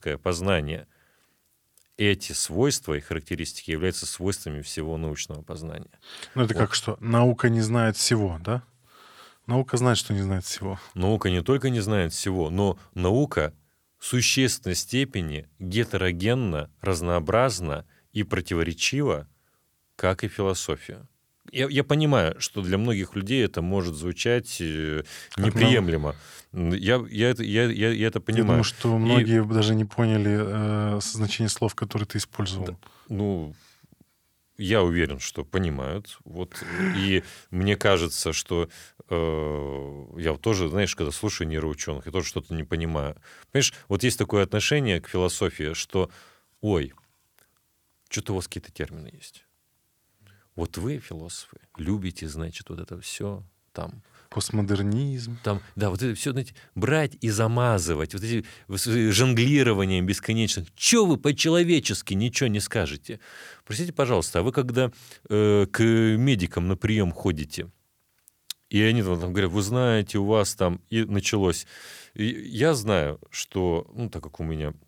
познание эти свойства и характеристики являются свойствами всего научного познания ну это вот. как что наука не знает всего да наука знает что не знает всего наука не только не знает всего но наука в существенной степени гетерогенно разнообразна и противоречиво, как и философия. Я, я понимаю, что для многих людей это может звучать э, неприемлемо. Я, я, я, я, я это понимаю. Потому что многие и... даже не поняли э, значение слов, которые ты использовал. Да. Ну, я уверен, что понимают. Вот. И мне кажется, что э, я вот тоже, знаешь, когда слушаю нейроученых, я тоже что-то не понимаю. Понимаешь, вот есть такое отношение к философии, что ой. Что-то у вас какие-то термины есть. Вот вы, философы, любите, значит, вот это все там. Постмодернизм. Там, да, вот это все, знаете, брать и замазывать. Вот эти жонглирования бесконечно. Чего вы по-человечески ничего не скажете? Простите, пожалуйста, а вы когда э, к медикам на прием ходите, и они там, там говорят, вы знаете, у вас там и началось. И я знаю, что, ну, так как у меня